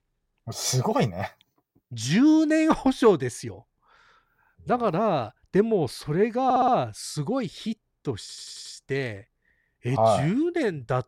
すごいね10年保証ですよだからでもそれがすごいヒットしてえ、はい、10年だ